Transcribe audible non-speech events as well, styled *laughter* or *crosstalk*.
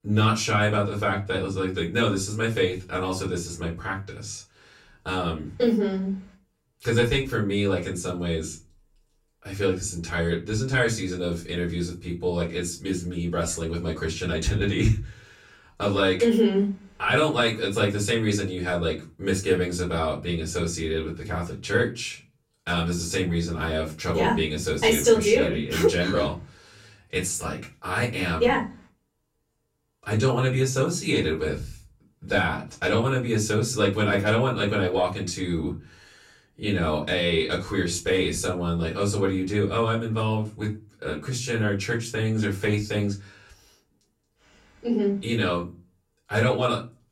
not shy about the fact that it was like, like no this is my faith and also this is my practice because um, mm-hmm. I think for me like in some ways I feel like this entire this entire season of interviews with people like it's is me wrestling with my Christian identity of like mm-hmm. I don't like it's like the same reason you had like misgivings about being associated with the Catholic Church. Um, Is the same reason I have trouble yeah. being associated with Christianity do. in general. *laughs* it's like I am. Yeah. I don't want to be associated with that. I don't want to be associated. Like when I, I don't want like when I walk into, you know, a a queer space. Someone like, oh, so what do you do? Oh, I'm involved with uh, Christian or church things or faith things. Mm-hmm. You know, I don't want